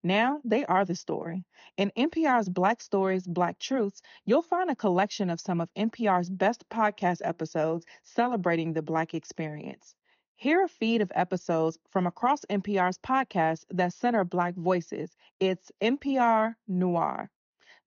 Now, they are the story. In NPR's Black Stories, Black Truths, you'll find a collection of some of NPR's best podcast episodes celebrating the black experience. Hear a feed of episodes from across NPR's podcasts that center Black voices. It's NPR Noir.